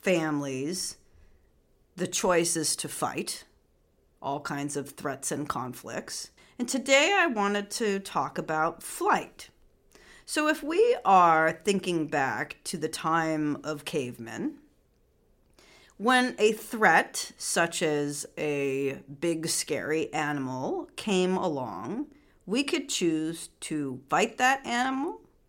families, the choice is to fight all kinds of threats and conflicts. And today I wanted to talk about flight. So, if we are thinking back to the time of cavemen, when a threat, such as a big scary animal, came along, we could choose to fight that animal